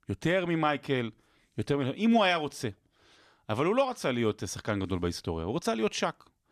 יותר ממייקל, יותר ממי... אם הוא היה רוצה. אבל הוא לא רצה להיות שחקן גדול בהיסטוריה, הוא רצה להיות שק,